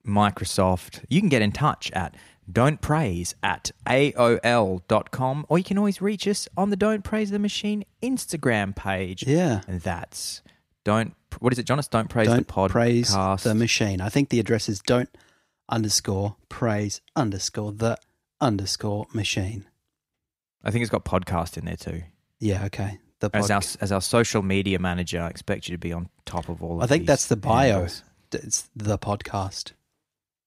Microsoft, you can get in touch at don't praise at aol.com or you can always reach us on the don't praise the machine Instagram page. Yeah. That's don't. What is it, Jonas? Don't praise don't the podcast. Praise the machine. I think the address is don't. Underscore praise underscore the underscore machine. I think it's got podcast in there too. Yeah, okay. The pod- as, our, as our social media manager, I expect you to be on top of all of that. I think these that's the handles. bio. It's the podcast.